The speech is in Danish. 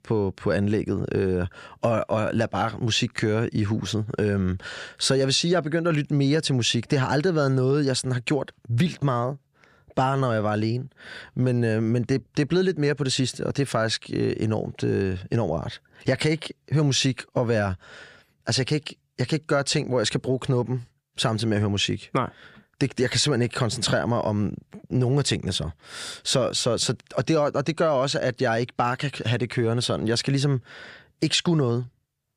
på, på anlægget øh, og, og lader bare musik køre i huset øh, Så jeg vil sige at jeg er begyndt at lytte mere til musik Det har aldrig været noget jeg sådan har gjort vildt meget Bare når jeg var alene Men, øh, men det, det er blevet lidt mere på det sidste Og det er faktisk øh, enormt øh, rart enormt Jeg kan ikke høre musik og være Altså jeg kan ikke, jeg kan ikke gøre ting hvor jeg skal bruge knappen samtidig med at høre musik. Nej. Det, det, jeg kan simpelthen ikke koncentrere mig om nogle af tingene så. så, så, så og, det, og det gør også, at jeg ikke bare kan have det kørende sådan. Jeg skal ligesom ikke skue noget.